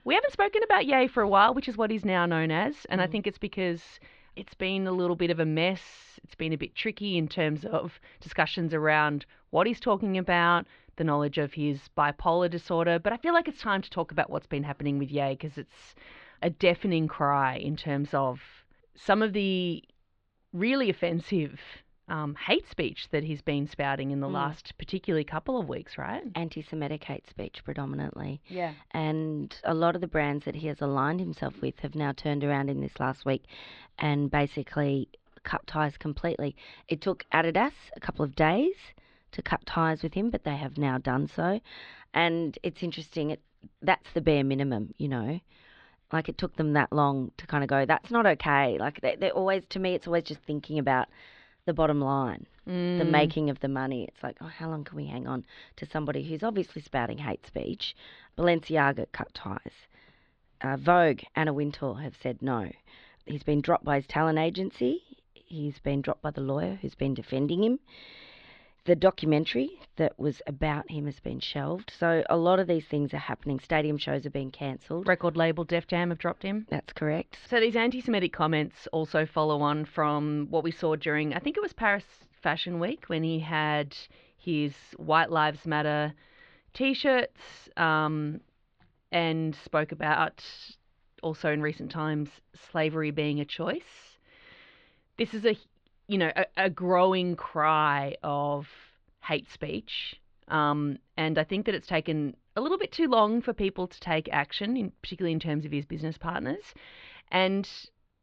We haven't spoken about Ye for a while, which is what he's now known as. And mm. I think it's because it's been a little bit of a mess. It's been a bit tricky in terms of discussions around what he's talking about, the knowledge of his bipolar disorder. But I feel like it's time to talk about what's been happening with Ye, because it's a deafening cry in terms of. Some of the really offensive um, hate speech that he's been spouting in the mm. last, particularly, couple of weeks, right? Anti Semitic hate speech, predominantly. Yeah. And a lot of the brands that he has aligned himself with have now turned around in this last week and basically cut ties completely. It took Adidas a couple of days to cut ties with him, but they have now done so. And it's interesting, it, that's the bare minimum, you know. Like, it took them that long to kind of go, that's not okay. Like, they're, they're always, to me, it's always just thinking about the bottom line, mm. the making of the money. It's like, oh, how long can we hang on to somebody who's obviously spouting hate speech? Balenciaga cut ties. Uh, Vogue, Anna Wintour, have said no. He's been dropped by his talent agency. He's been dropped by the lawyer who's been defending him. The documentary that was about him has been shelved. So, a lot of these things are happening. Stadium shows are being cancelled. Record label Def Jam have dropped him. That's correct. So, these anti Semitic comments also follow on from what we saw during, I think it was Paris Fashion Week, when he had his White Lives Matter t shirts um, and spoke about, also in recent times, slavery being a choice. This is a you know a, a growing cry of hate speech um, and i think that it's taken a little bit too long for people to take action in particularly in terms of his business partners and